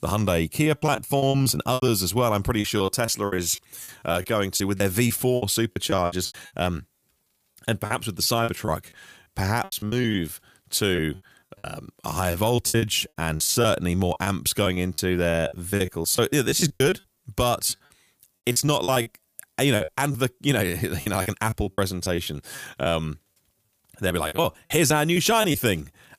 the Hyundai Kia platforms and others as well, I'm pretty sure Tesla is uh, going to with their V4 superchargers um, and perhaps with the Cybertruck, perhaps move. To um, a higher voltage and certainly more amps going into their vehicle so yeah, this is good, but it's not like you know and the you know, you know like an Apple presentation um, they'd be like, oh here's our new shiny thing